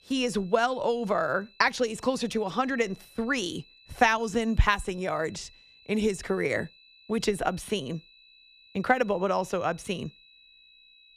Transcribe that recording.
he is well over actually he's closer to 103000 passing yards in his career which is obscene incredible but also obscene